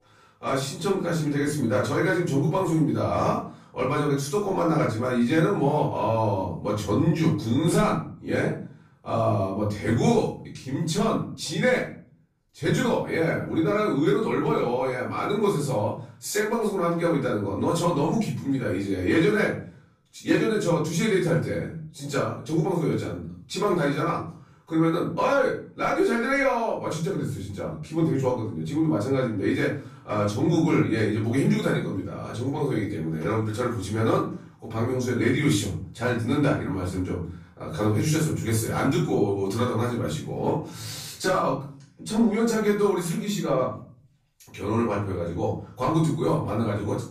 아, 신청 가시면 되겠습니다. 저희가 지금 전국방송입니다. 얼마 전까지 수도권만 나갔지만, 이제는 뭐, 어, 뭐, 전주, 군산, 예, 아 뭐, 대구, 김천, 진해, 제주도, 예, 우리나라 의외로 넓어요. 예, 많은 곳에서 생방송으로 함께하고 있다는 거. 너, 저 너무 기쁩니다, 이제. 예전에, 예전에 저 두시에 데이트할 때, 진짜 전국방송이었잖아. 지방 다니잖아. 그러면은 어이 라디오 잘 들어요 와 진짜 그랬어요 진짜 기분 되게 좋았거든요 지금도 마찬가지입니다 이제 아 어, 전국을 예 이제 목에 힘주고 다닐 겁니다 전국 방송이기 때문에 여러분들 저를 보시면은 곧 박명수의 라디오 쇼잘 듣는다 이런 말씀 좀가혹 어, 해주셨으면 좋겠어요 안 듣고 뭐, 들었다고 하지 마시고 자참 우연치 않게 또 우리 슬기 씨가 결혼을 발표해가지고, 광고 듣고요, 만나가지고,